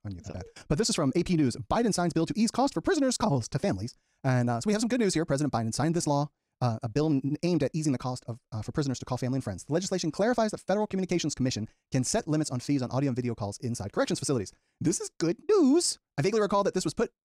on you that Sorry. bad. But this is from AP News: Biden signs bill to ease cost for prisoners' calls to families. And uh, so we have some good news here. President Biden signed this law, uh, a bill n- aimed at easing the cost of uh, for prisoners to call family and friends. The legislation clarifies the Federal Communications Commission can set limits on fees on audio and video calls inside corrections facilities this is good news i vaguely recall that this was put